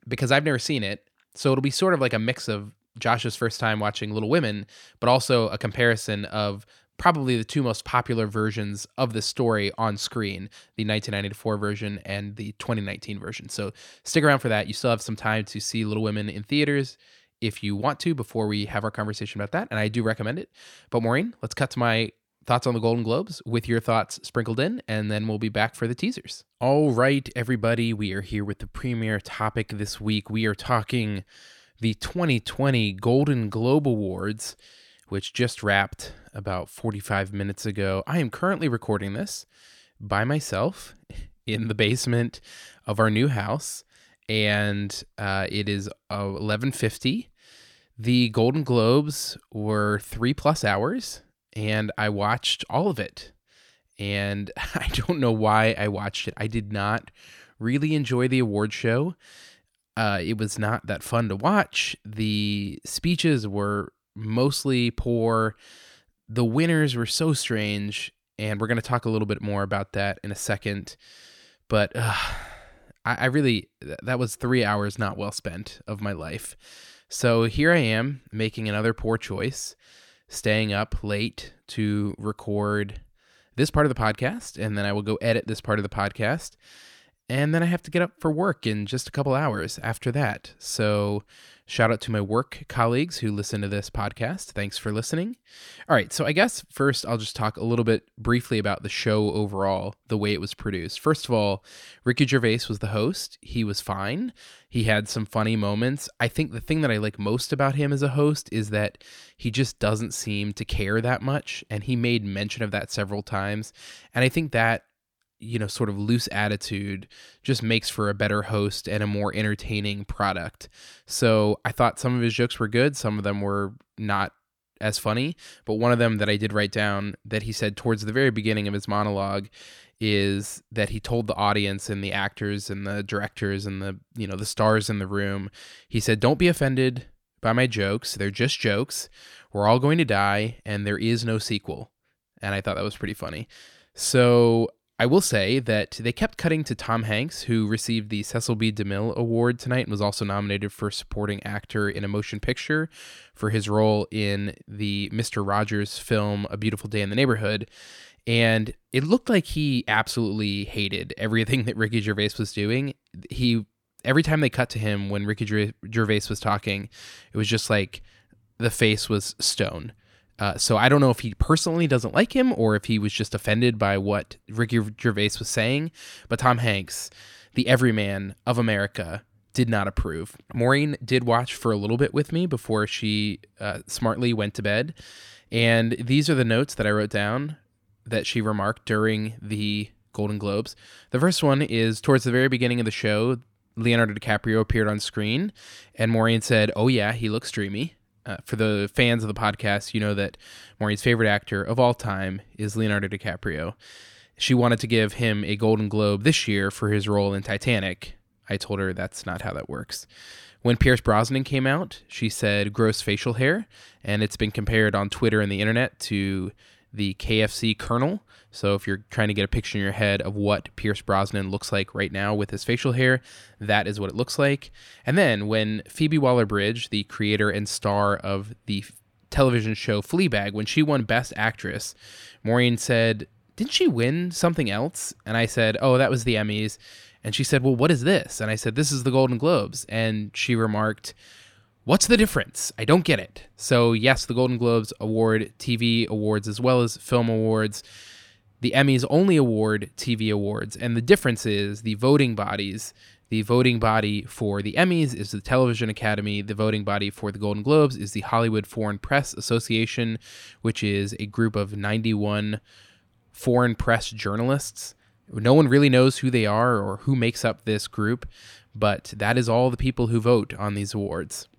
because I've never seen it. So it'll be sort of like a mix of Josh's first time watching Little Women, but also a comparison of probably the two most popular versions of the story on screen the 1994 version and the 2019 version. So stick around for that. You still have some time to see Little Women in theaters. If you want to, before we have our conversation about that. And I do recommend it. But Maureen, let's cut to my thoughts on the Golden Globes with your thoughts sprinkled in, and then we'll be back for the teasers. All right, everybody, we are here with the premiere topic this week. We are talking the 2020 Golden Globe Awards, which just wrapped about 45 minutes ago. I am currently recording this by myself in the basement of our new house and uh, it is uh, 11.50 the golden globes were three plus hours and i watched all of it and i don't know why i watched it i did not really enjoy the award show uh, it was not that fun to watch the speeches were mostly poor the winners were so strange and we're going to talk a little bit more about that in a second but uh, I, I really that was three hours not well spent of my life. So here I am making another poor choice, staying up late to record this part of the podcast, and then I will go edit this part of the podcast. And then I have to get up for work in just a couple hours after that. So, shout out to my work colleagues who listen to this podcast. Thanks for listening. All right. So, I guess first I'll just talk a little bit briefly about the show overall, the way it was produced. First of all, Ricky Gervais was the host. He was fine, he had some funny moments. I think the thing that I like most about him as a host is that he just doesn't seem to care that much. And he made mention of that several times. And I think that you know sort of loose attitude just makes for a better host and a more entertaining product. So I thought some of his jokes were good, some of them were not as funny, but one of them that I did write down that he said towards the very beginning of his monologue is that he told the audience and the actors and the directors and the you know the stars in the room, he said don't be offended by my jokes, they're just jokes. We're all going to die and there is no sequel. And I thought that was pretty funny. So I will say that they kept cutting to Tom Hanks, who received the Cecil B DeMille award tonight and was also nominated for supporting actor in a motion picture for his role in the Mr. Rogers film A Beautiful Day in the Neighborhood. And it looked like he absolutely hated everything that Ricky Gervais was doing. He every time they cut to him when Ricky Gervais was talking, it was just like the face was stone. Uh, so, I don't know if he personally doesn't like him or if he was just offended by what Ricky Gervais was saying, but Tom Hanks, the everyman of America, did not approve. Maureen did watch for a little bit with me before she uh, smartly went to bed. And these are the notes that I wrote down that she remarked during the Golden Globes. The first one is towards the very beginning of the show, Leonardo DiCaprio appeared on screen, and Maureen said, Oh, yeah, he looks dreamy. Uh, for the fans of the podcast, you know that Maureen's favorite actor of all time is Leonardo DiCaprio. She wanted to give him a Golden Globe this year for his role in Titanic. I told her that's not how that works. When Pierce Brosnan came out, she said gross facial hair, and it's been compared on Twitter and the internet to the KFC Colonel. So, if you're trying to get a picture in your head of what Pierce Brosnan looks like right now with his facial hair, that is what it looks like. And then when Phoebe Waller Bridge, the creator and star of the television show Fleabag, when she won Best Actress, Maureen said, Didn't she win something else? And I said, Oh, that was the Emmys. And she said, Well, what is this? And I said, This is the Golden Globes. And she remarked, What's the difference? I don't get it. So, yes, the Golden Globes award, TV awards as well as film awards. The Emmys only award TV awards. And the difference is the voting bodies. The voting body for the Emmys is the Television Academy. The voting body for the Golden Globes is the Hollywood Foreign Press Association, which is a group of 91 foreign press journalists. No one really knows who they are or who makes up this group, but that is all the people who vote on these awards.